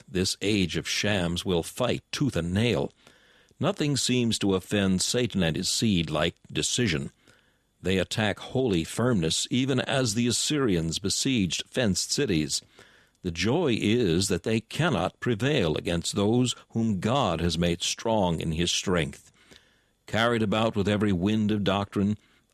this age of shams will fight tooth and nail. Nothing seems to offend Satan and his seed like decision. They attack holy firmness, even as the Assyrians besieged fenced cities. The joy is that they cannot prevail against those whom God has made strong in his strength. Carried about with every wind of doctrine,